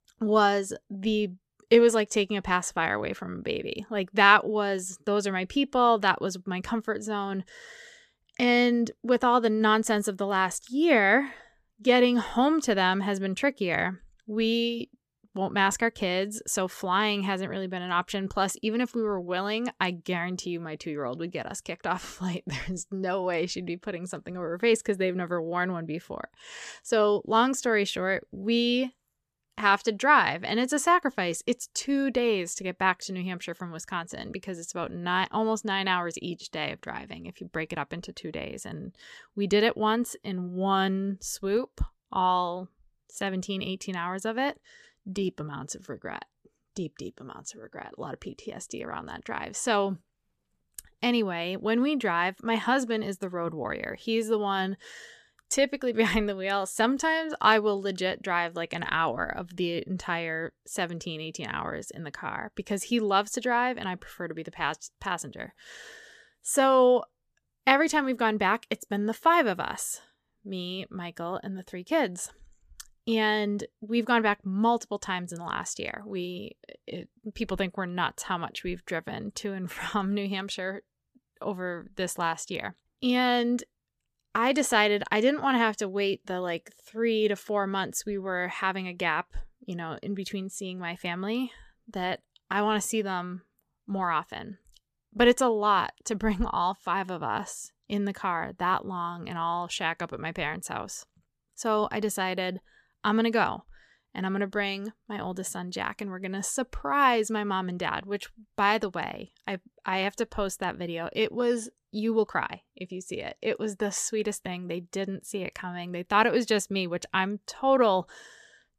was the it was like taking a pacifier away from a baby. Like that was those are my people, that was my comfort zone. And with all the nonsense of the last year, Getting home to them has been trickier. We won't mask our kids, so flying hasn't really been an option. Plus, even if we were willing, I guarantee you my two year old would get us kicked off flight. There's no way she'd be putting something over her face because they've never worn one before. So, long story short, we Have to drive, and it's a sacrifice. It's two days to get back to New Hampshire from Wisconsin because it's about nine, almost nine hours each day of driving if you break it up into two days. And we did it once in one swoop, all 17, 18 hours of it. Deep amounts of regret, deep, deep amounts of regret, a lot of PTSD around that drive. So, anyway, when we drive, my husband is the road warrior, he's the one typically behind the wheel sometimes i will legit drive like an hour of the entire 17 18 hours in the car because he loves to drive and i prefer to be the pas- passenger so every time we've gone back it's been the five of us me michael and the three kids and we've gone back multiple times in the last year we it, people think we're nuts how much we've driven to and from new hampshire over this last year and I decided I didn't want to have to wait the like three to four months we were having a gap, you know, in between seeing my family, that I want to see them more often. But it's a lot to bring all five of us in the car that long and all shack up at my parents' house. So I decided I'm going to go and i'm going to bring my oldest son jack and we're going to surprise my mom and dad which by the way i i have to post that video it was you will cry if you see it it was the sweetest thing they didn't see it coming they thought it was just me which i'm total